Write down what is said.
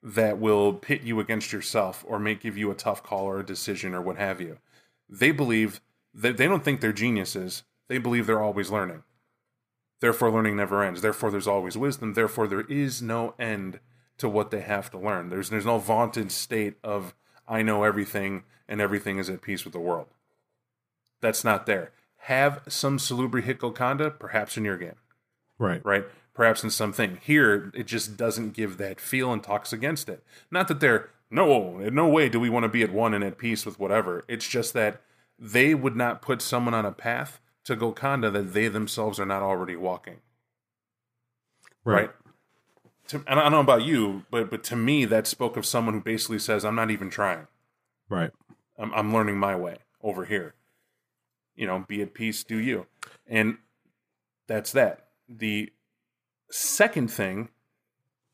that will pit you against yourself or may give you a tough call or a decision or what have you They believe that they don't think they're geniuses they believe they're always learning, therefore learning never ends, therefore there's always wisdom, therefore there is no end to what they have to learn there's there's no vaunted state of i know everything and everything is at peace with the world that's not there have some salubri hit go-conda? perhaps in your game right right perhaps in something here it just doesn't give that feel and talks against it not that they're no in no way do we want to be at one and at peace with whatever it's just that they would not put someone on a path to gokanda that they themselves are not already walking right, right? To, and I don't know about you but but to me that spoke of someone who basically says I'm not even trying. Right. I'm I'm learning my way over here. You know, be at peace do you. And that's that. The second thing